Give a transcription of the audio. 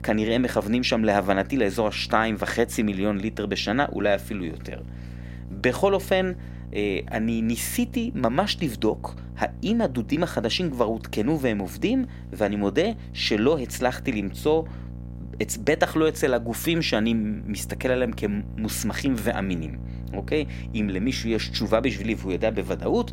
כנראה מכוונים שם להבנתי לאזור ה-2.5 מיליון ליטר בשנה, אולי אפילו יותר. בכל אופן אני ניסיתי ממש לבדוק האם הדודים החדשים כבר הותקנו והם עובדים ואני מודה שלא הצלחתי למצוא בטח לא אצל הגופים שאני מסתכל עליהם כמוסמכים ואמינים אוקיי אם למישהו יש תשובה בשבילי והוא יודע בוודאות